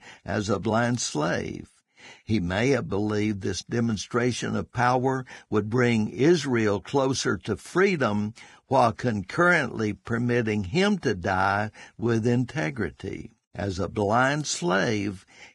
as a blind slave. He may have believed this demonstration of power would bring Israel closer to freedom while concurrently permitting him to die with integrity. As a blind slave,